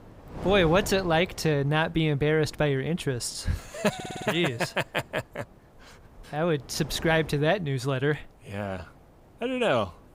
Boy, what's it like to not be embarrassed by your interests? Jeez, I would subscribe to that newsletter. Yeah, I don't know.